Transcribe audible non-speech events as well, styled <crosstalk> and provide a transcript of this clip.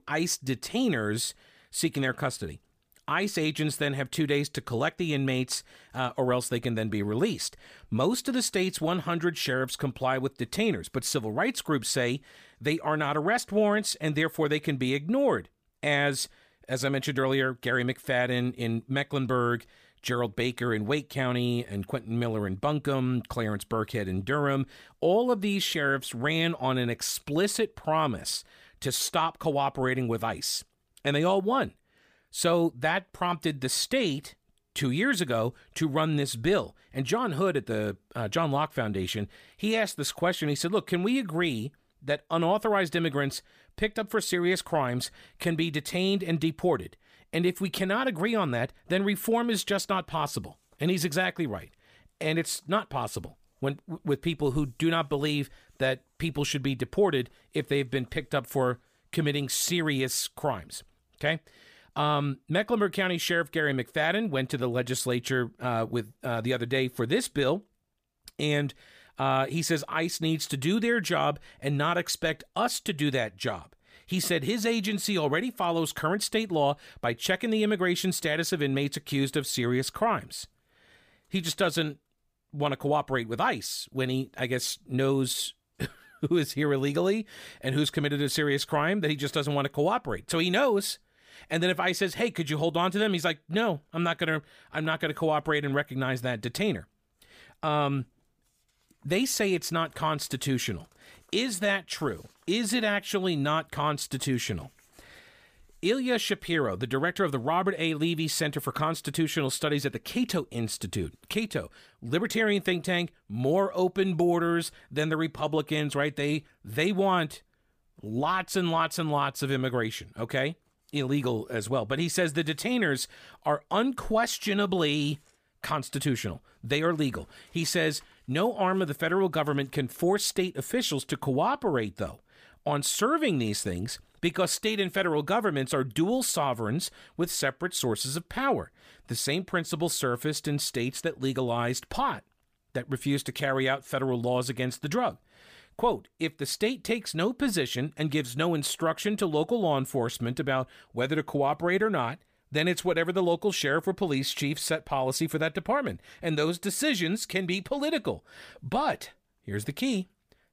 ICE detainers seeking their custody. ICE agents then have two days to collect the inmates, uh, or else they can then be released. Most of the state's 100 sheriffs comply with detainers, but civil rights groups say they are not arrest warrants and therefore they can be ignored. As, as I mentioned earlier, Gary McFadden in Mecklenburg, Gerald Baker in Wake County, and Quentin Miller in Buncombe, Clarence Burkhead in Durham, all of these sheriffs ran on an explicit promise to stop cooperating with ICE, and they all won. So that prompted the state 2 years ago to run this bill. And John Hood at the uh, John Locke Foundation, he asked this question. He said, "Look, can we agree that unauthorized immigrants picked up for serious crimes can be detained and deported? And if we cannot agree on that, then reform is just not possible." And he's exactly right. And it's not possible when with people who do not believe that people should be deported if they've been picked up for committing serious crimes. Okay? Um, Mecklenburg County Sheriff Gary McFadden went to the legislature uh, with uh, the other day for this bill and uh, he says ICE needs to do their job and not expect us to do that job. He said his agency already follows current state law by checking the immigration status of inmates accused of serious crimes. He just doesn't want to cooperate with ICE when he I guess knows <laughs> who is here illegally and who's committed a serious crime that he just doesn't want to cooperate. So he knows, and then if i says hey could you hold on to them he's like no i'm not gonna i'm not gonna cooperate and recognize that detainer um, they say it's not constitutional is that true is it actually not constitutional ilya shapiro the director of the robert a levy center for constitutional studies at the cato institute cato libertarian think tank more open borders than the republicans right they they want lots and lots and lots of immigration okay Illegal as well, but he says the detainers are unquestionably constitutional. They are legal. He says no arm of the federal government can force state officials to cooperate, though, on serving these things because state and federal governments are dual sovereigns with separate sources of power. The same principle surfaced in states that legalized pot that refused to carry out federal laws against the drug. Quote, if the state takes no position and gives no instruction to local law enforcement about whether to cooperate or not, then it's whatever the local sheriff or police chief set policy for that department. And those decisions can be political. But here's the key